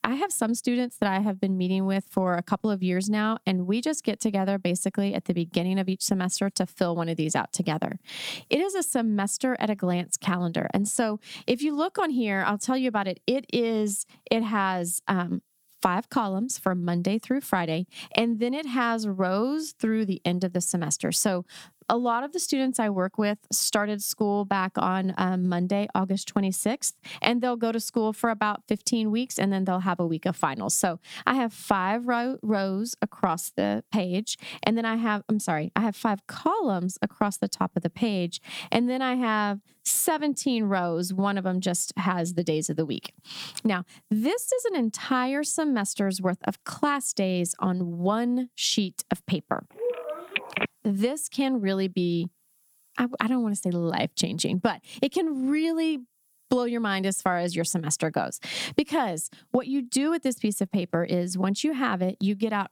I have some students that I have been meeting with for a couple of years now, and we just get together basically at the beginning of each semester to fill one of these out together. It is a semester at a glance calendar, and so if you look on here, I'll tell you about it. It is it has um, five columns for Monday through Friday, and then it has rows through the end of the semester. So. A lot of the students I work with started school back on um, Monday, August 26th, and they'll go to school for about 15 weeks and then they'll have a week of finals. So I have five r- rows across the page, and then I have, I'm sorry, I have five columns across the top of the page, and then I have 17 rows. One of them just has the days of the week. Now, this is an entire semester's worth of class days on one sheet of paper. This can really be, I don't want to say life changing, but it can really blow your mind as far as your semester goes. Because what you do with this piece of paper is once you have it, you get out